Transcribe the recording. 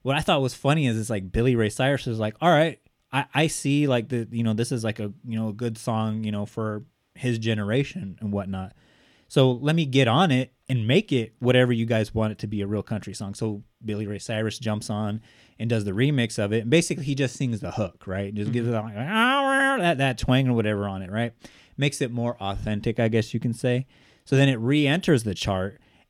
What I thought was funny is it's like Billy Ray Cyrus is like, all right, I-, I see like the, you know, this is like a, you know, a good song, you know, for his generation and whatnot. So let me get on it and make it whatever you guys want it to be a real country song. So Billy Ray Cyrus jumps on and does the remix of it. And basically he just sings the hook, right? Mm-hmm. Just gives it like, ah, that, that twang or whatever on it, right? Makes it more authentic, I guess you can say. So then it re enters the chart